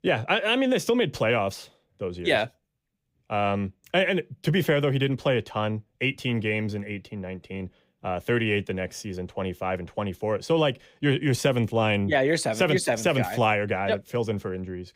Yeah. I, I mean they still made playoffs those years. Yeah. Um, and, and to be fair though, he didn't play a ton, 18 games in 18-19. Uh, 38 the next season 25 and 24 so like your, your seventh line yeah you're seventh seventh you're seventh, seventh guy. flyer guy yep. that fills in for injuries